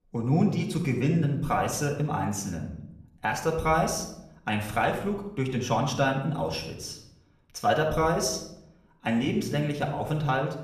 Und nun die zu gewinnenden Preise im Einzelnen. Erster Preis, ein Freiflug durch den Schornstein in Auschwitz. Zweiter Preis, ein lebenslänglicher Aufenthalt